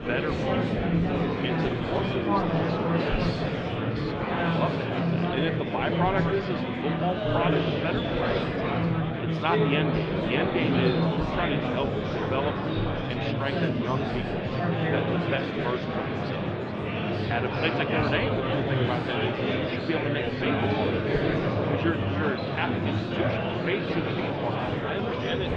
better people and to work through these things. So, yes, Chris, I would love to have that. And if the byproduct is is the football product is better, great. But it's not the end game. The end game is we're trying to help develop and strengthen young people to be, be the best versions of themselves. At a place like Notre Dame, the cool thing about that is, is you should be able to make faith a part of that because you're, you're a Catholic institution. Faith should be a part of that. I understand it.